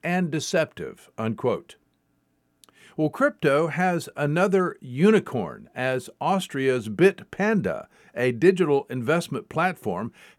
and deceptive, unquote. Well, crypto has another unicorn as Austria's Bitpanda, a digital investment platform,